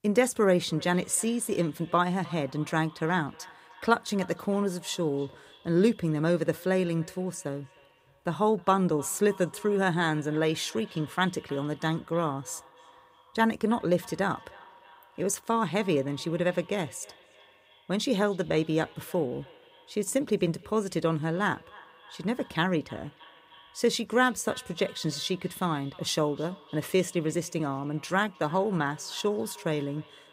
In desperation, Janet seized the infant by her head and dragged her out, clutching at the corners of shawl and looping them over the flailing torso. The whole bundle slithered through her hands and lay shrieking frantically on the dank grass. Janet could not lift it up. It was far heavier than she would have ever guessed. When she held the baby up before, she had simply been deposited on her lap. She had never carried her. So she grabbed such projections as she could find—a shoulder and a fiercely resisting arm—and dragged the whole mass, shawls trailing,